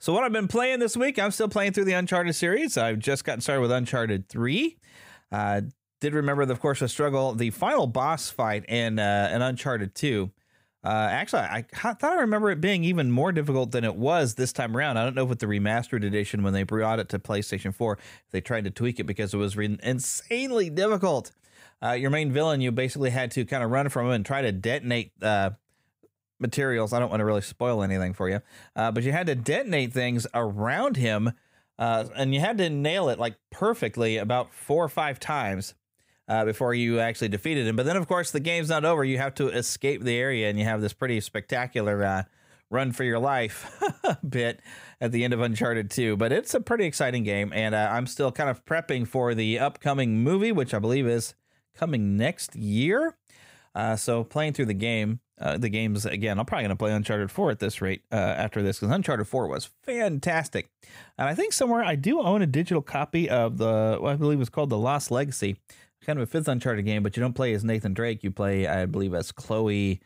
so what i've been playing this week i'm still playing through the uncharted series i've just gotten started with uncharted 3 uh, did remember of course the struggle the final boss fight in, uh, in uncharted 2 uh, actually, I, I thought I remember it being even more difficult than it was this time around. I don't know if with the remastered edition, when they brought it to PlayStation 4, if they tried to tweak it because it was re- insanely difficult. Uh, your main villain, you basically had to kind of run from him and try to detonate uh, materials. I don't want to really spoil anything for you, uh, but you had to detonate things around him uh, and you had to nail it like perfectly about four or five times. Uh, before you actually defeated him. But then, of course, the game's not over. You have to escape the area and you have this pretty spectacular uh, run for your life bit at the end of Uncharted 2. But it's a pretty exciting game. And uh, I'm still kind of prepping for the upcoming movie, which I believe is coming next year. Uh, so playing through the game, uh, the games again, I'm probably going to play Uncharted 4 at this rate uh, after this because Uncharted 4 was fantastic. And I think somewhere I do own a digital copy of the, what well, I believe it was called The Lost Legacy. Kind of a fifth Uncharted game, but you don't play as Nathan Drake. You play, I believe, as Chloe.